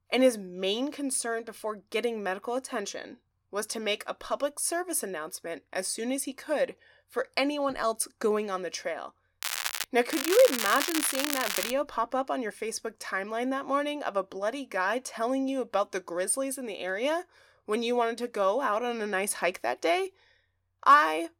And his main concern before getting medical attention was to make a public service announcement as soon as he could for anyone else going on the trail. Now, could you imagine seeing that video pop up on your Facebook timeline that morning of a bloody guy telling you about the grizzlies in the area when you wanted to go out on a nice hike that day? i